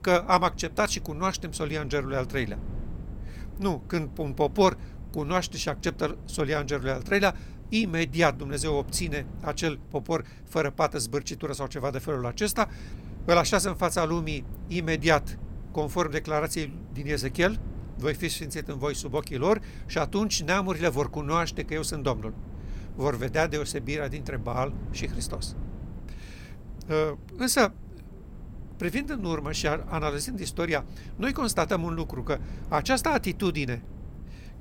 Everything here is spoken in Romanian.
că am acceptat și cunoaștem soliangerul al treilea. Nu, când un popor cunoaște și acceptă soliangerul al treilea, imediat Dumnezeu obține acel popor fără pată zbârcitură sau ceva de felul acesta, îl așează în fața lumii, imediat conform declarației din Ezechiel, voi fi sfințit în voi sub ochii lor și atunci neamurile vor cunoaște că eu sunt Domnul. Vor vedea deosebirea dintre Baal și Hristos. Însă, privind în urmă și analizând istoria, noi constatăm un lucru, că această atitudine,